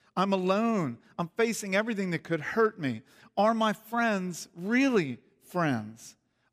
I'm alone. I'm facing everything that could hurt me. Are my friends really friends?